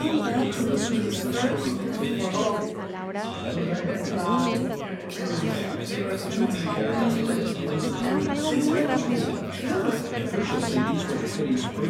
como aglutinante a veces, unimos mucho las palabras, se unen las preposiciones y decimos algo muy rápido. Y pueden ser tres palabras.